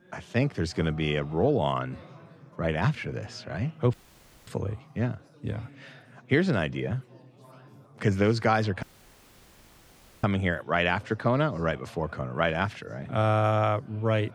I think there's going to be a roll on right after this, right? Hopefully, yeah, yeah. Here's an idea, because those guys are coming here right after Kona or right before Kona. Right after, right? Uh, right